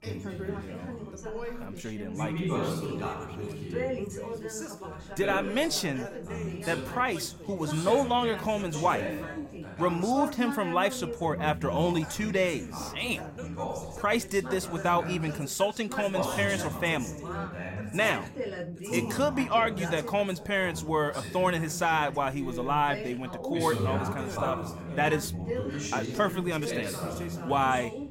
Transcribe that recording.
You know, I'm sure he didn't like it, but she could do it if she wanted to. Did I mention that Price, who was no longer Coleman's wife, removed him from life support after only two days? Damn, Price did this without even consulting Coleman's parents or family. Now, it could be argued that Coleman's parents were a thorn in his side while he was alive. They went to court and all this kind of stuff. That is perfectly understandable mm-hmm. why